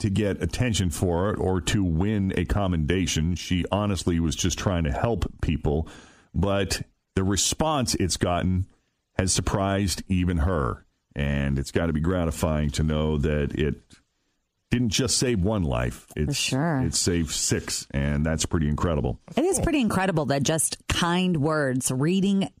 to get attention for it or to win a commendation. She honestly was just trying to help people. But the response it's gotten has surprised even her. And it's got to be gratifying to know that it didn't just save one life. It's for sure. It saved six. And that's pretty incredible. It is pretty incredible that just kind words, reading